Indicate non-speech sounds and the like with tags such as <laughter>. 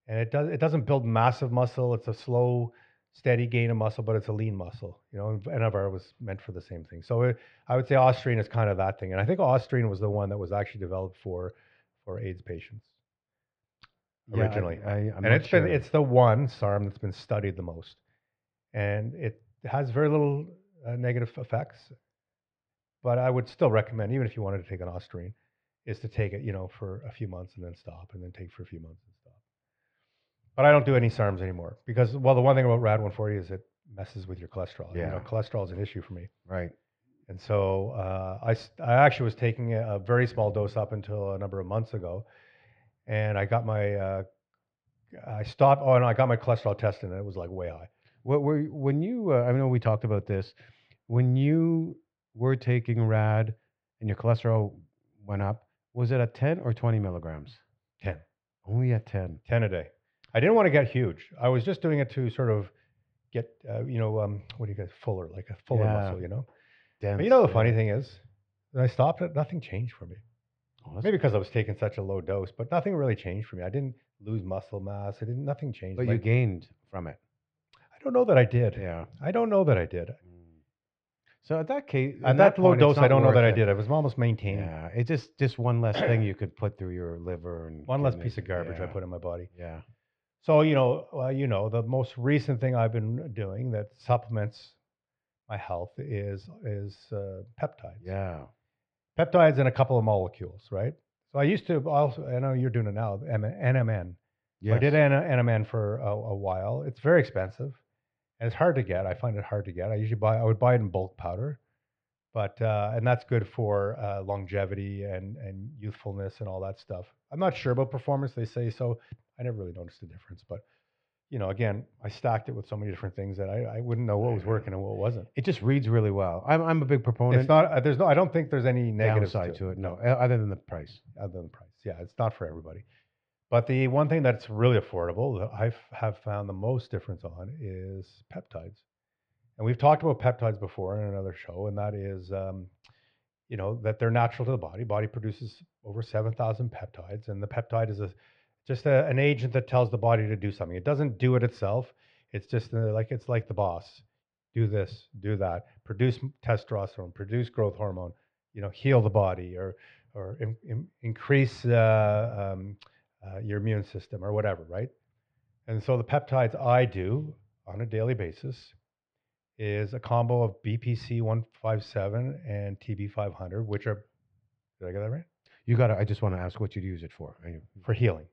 and it does it doesn't build massive muscle. It's a slow, steady gain of muscle, but it's a lean muscle, you know? And anavar was meant for the same thing. So it, I would say ostarine is kind of that thing. And I think ostarine was the one that was actually developed for for AIDS patients originally. Yeah, I, I, and it's sure. been it's the one sarm that's been studied the most and it has very little uh, negative effects but i would still recommend even if you wanted to take an austin is to take it you know for a few months and then stop and then take for a few months and stop but i don't do any sarms anymore because well the one thing about rad 140 is it messes with your cholesterol yeah. you know, cholesterol is an issue for me right and so uh, I, I actually was taking a very small dose up until a number of months ago and i got my uh, i stopped oh and i got my cholesterol tested and it was like way high what were, When you, uh, I know we talked about this. When you were taking rad and your cholesterol went up, was it at ten or twenty milligrams? Ten, only at ten. Ten a day. I didn't want to get huge. I was just doing it to sort of get, uh, you know, um, what do you guys fuller, like a fuller yeah. muscle, you know. Dense, but you know the yeah. funny thing is, when I stopped it. Nothing changed for me. Well, Maybe great. because I was taking such a low dose, but nothing really changed for me. I didn't lose muscle mass. I didn't. Nothing changed. But like, you gained from it. I don't know that I did. Yeah, I don't know that I did. So at that case, at, at that low dose, I don't know that it. I did. I was almost maintaining. Yeah, it's just just one less <clears> thing <throat> you could put through your liver and one kidney. less piece of garbage yeah. I put in my body. Yeah. So you know, uh, you know, the most recent thing I've been doing that supplements my health is is uh, peptides. Yeah. Peptides and a couple of molecules, right? So I used to also. I know you're doing it now. Nmn. Yes. I did an NMN for a, a while. It's very expensive and it's hard to get. I find it hard to get. I usually buy, I would buy it in bulk powder, but, uh, and that's good for uh, longevity and, and youthfulness and all that stuff. I'm not sure about performance, they say. So I never really noticed the difference, but you know, again, I stacked it with so many different things that I, I wouldn't know what was working and what wasn't. It just reads really well. I'm, I'm a big proponent. It's not, uh, there's no, I don't think there's any negative side to it, it. No, other than the price. Other than the price, yeah. It's not for everybody. But the one thing that's really affordable that I have found the most difference on is peptides, and we've talked about peptides before in another show. And that is, um, you know, that they're natural to the body. Body produces over seven thousand peptides, and the peptide is a just a, an agent that tells the body to do something. It doesn't do it itself. It's just uh, like it's like the boss. Do this, do that. Produce testosterone. Produce growth hormone. You know, heal the body or or in, in, increase. Uh, um, uh, your immune system or whatever right and so the peptides i do on a daily basis is a combo of bpc 157 and tb 500 which are did i get that right you gotta i just want to ask what you'd use it for for healing